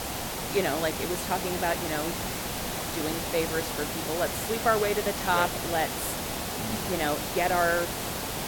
you know, like it was talking about, you know, doing favors for people. Let's sleep our way to the top. Right. Let's, mm. you know, get our